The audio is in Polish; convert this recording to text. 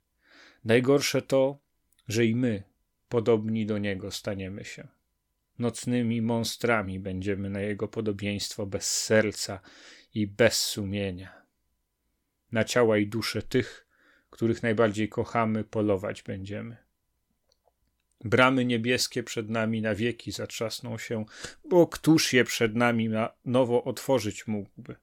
Najgorsze to, że i my podobni do niego staniemy się. Nocnymi monstrami będziemy na jego podobieństwo bez serca i bez sumienia. Na ciała i dusze tych, których najbardziej kochamy, polować będziemy. Bramy niebieskie przed nami na wieki zatrzasną się, bo któż je przed nami na nowo otworzyć mógłby.